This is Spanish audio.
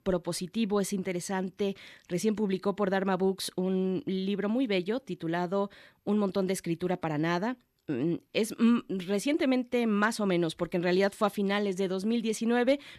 propositivo, es interesante. Recién publicó por Dharma Books un libro muy bello titulado Un montón de escritura para nada. Es mm, recientemente más o menos, porque en realidad fue a finales de 2019,